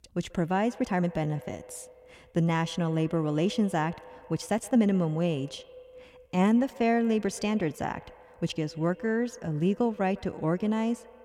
which provides retirement benefits, the National Labor Relations Act which sets the minimum wage, and the Fair Labor Standards Act which gives workers a legal right to organize